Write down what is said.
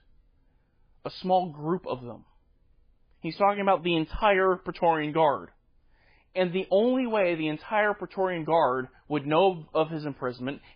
a small group of them. He's talking about the entire Praetorian Guard. And the only way the entire Praetorian Guard would know of his imprisonment